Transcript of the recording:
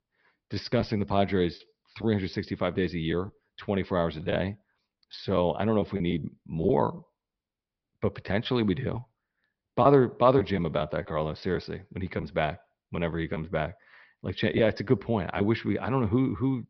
discussing the padres 365 days a year 24 hours a day so i don't know if we need more but potentially we do bother bother jim about that carlo seriously when he comes back whenever he comes back like, yeah, it's a good point. I wish we, I don't know who, who,